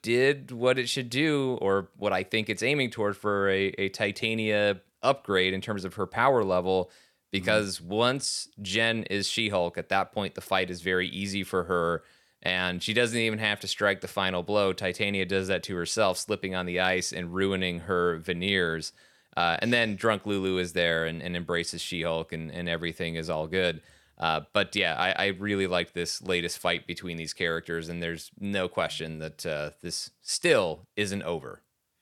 did what it should do, or what I think it's aiming toward for a, a Titania upgrade in terms of her power level. Because once Jen is She Hulk, at that point, the fight is very easy for her and she doesn't even have to strike the final blow. Titania does that to herself, slipping on the ice and ruining her veneers. Uh, and then Drunk Lulu is there and, and embraces She Hulk and, and everything is all good. Uh, but yeah, I, I really like this latest fight between these characters and there's no question that uh, this still isn't over.